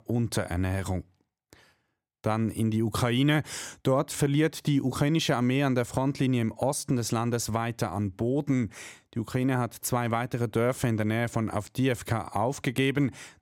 Unterernährung. Dann in die Ukraine. Dort verliert die ukrainische Armee an der Frontlinie im Osten des Landes weiter an Boden. Die Ukraine hat zwei weitere Dörfer in der Nähe von Avdijevka aufgegeben,